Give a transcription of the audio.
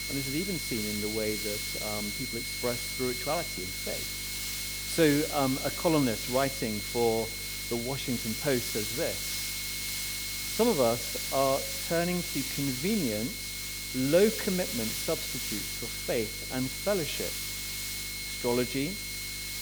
And this is even seen in the way that um, people express spirituality and faith. So, um, a columnist writing for the Washington Post says this Some of us are turning to convenient, low commitment substitutes for faith and fellowship, astrology